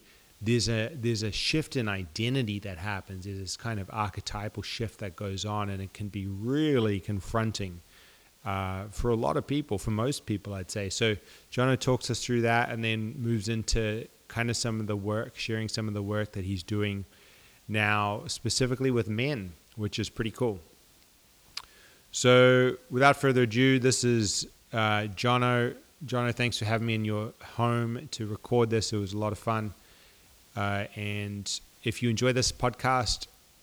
There's a there's a shift in identity that happens. There's this kind of archetypal shift that goes on, and it can be really confronting uh, for a lot of people. For most people, I'd say. So Jono talks us through that, and then moves into kind of some of the work, sharing some of the work that he's doing now specifically with men which is pretty cool so without further ado this is uh jono jono thanks for having me in your home to record this it was a lot of fun uh, and if you enjoy this podcast